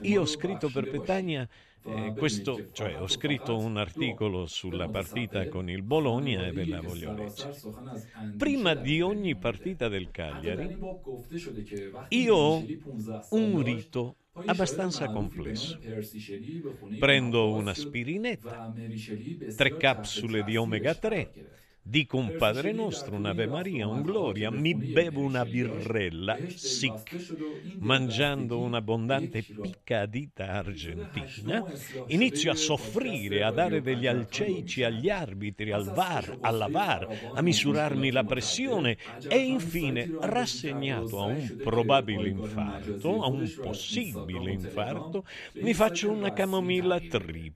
Io ho scritto per Petagna eh, questo, cioè ho scritto un articolo sulla partita con il Bologna e ve la voglio leggere. Prima di ogni partita del Cagliari, io ho un rito abbastanza complesso: prendo una spirinetta, tre capsule di Omega 3, dico un Padre nostro, un Ave Maria, un Gloria, mi bevo una birrella, sic mangiando un'abbondante piccadita argentina, inizio a soffrire, a dare degli alceici agli arbitri al var, alla var, a misurarmi la pressione e infine, rassegnato a un probabile infarto, a un possibile infarto, mi faccio una camomilla